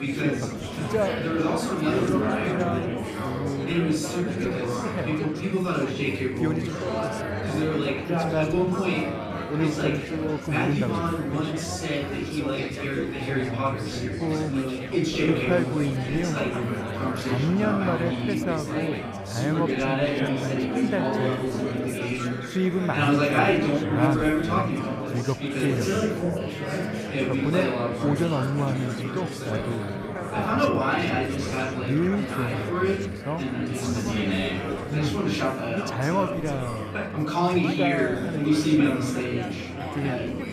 스윗박스 진짜 어저께랑 오늘은 좀 쿨해요 기온이 좀 떨어졌어요 예. 그렇지만 어, 오늘부터는 조금 오른다 그러니까 예. 자, 그리고 6892님이요. 작년 말에 퇴사하고 자영업 준비 시작한 지한달째예요 수입은 많이 줄었지만 나름 즐겁게 일하고 있어요. 덕분에 오전 업무하면서도 라디오로 다시 듣기 시작했네요. 늘 좋은 노래 들려줘서 감사합니다. 음, 이게 자영업이라는 게요. 자기가 하는 그 일종의